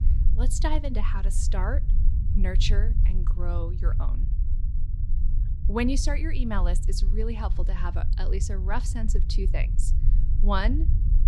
let's dive into how to start, nurture, and grow your own. When you start your email list, it's really helpful to have a, at least a rough sense of two things one,